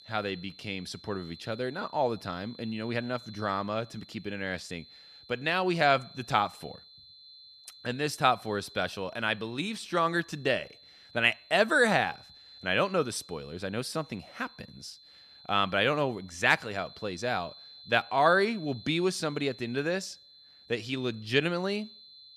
how they became supportive of each other not all the time and you know we had enough drama to keep it interesting but now we have the top four and this top four is special. And I believe stronger today than I ever have. And I don't know the spoilers. I know something happens, um, but I don't know exactly how it plays out. That Ari will be with somebody at the end of this that he legitimately